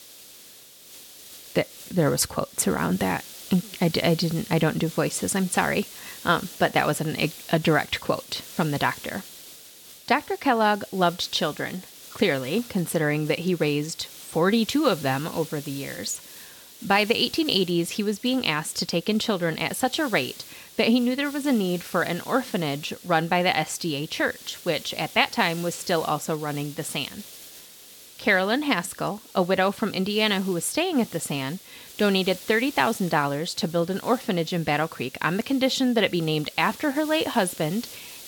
there was quotes around that i didn't i don't do voices i'm sorry um, but that was an, a direct quote from the doctor dr kellogg loved children. Clearly, considering that he raised 42 of them over the years. By the 1880s, he was being asked to take in children at such a rate that he knew there was a need for an orphanage run by the SDA church, which at that time was still also running the SAN. Carolyn Haskell, a widow from Indiana who was staying at the SAN, donated $30,000 to build an orphanage in Battle Creek on the condition that it be named after her late husband